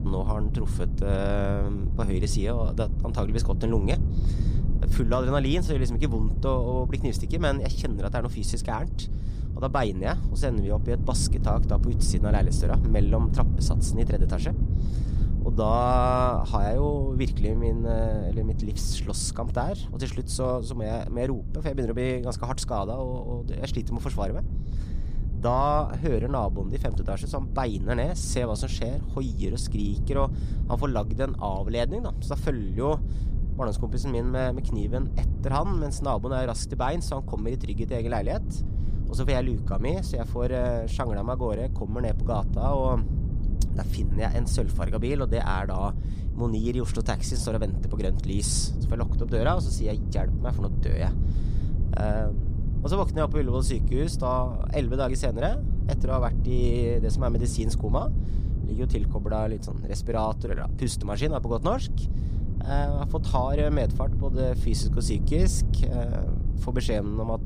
nå har han truffet på høyre side, og det har antageligvis gått en lunge. Full av adrenalin, så det gjør liksom ikke vondt å, å bli knivstukket, men jeg kjenner at det er noe fysisk ærendt, og da beiner jeg, og så ender vi opp i et basketak da på utsiden av leilighetsdøra, mellom trappesatsen i tredje etasje. Og da har jeg jo virkelig min eller mitt livs slåsskamp der. Og til slutt så, så må, jeg, må jeg rope, for jeg begynner å bli ganske hardt skada, og, og jeg sliter med å forsvare meg. Da hører naboen det i femte etasje, så han beiner ned, ser hva som skjer, hoier og skriker, og han får lagd en avledning, da. Så da følger jo barndomskompisen min med, med kniven etter han, mens naboen er raskt i bein, så han kommer i trygghet i egen leilighet. Og så får jeg luka mi, så jeg får sjangla meg av gårde, kommer ned på gata og der finner jeg en sølvfarga bil, og det er da Monir i Oslo Taxi, som står og venter på grønt lys. Så får jeg lukket opp døra, og så sier jeg 'hjelp meg, for nå dør jeg'. Eh, og så våkner jeg opp på Ullevål sykehus da, elleve dager senere, etter å ha vært i det som er medisinsk koma. Jeg ligger jo tilkobla litt sånn respirator, eller da, pustemaskin, er på godt norsk. Eh, jeg har fått hard medfart, både fysisk og psykisk. Eh, får beskjeden om at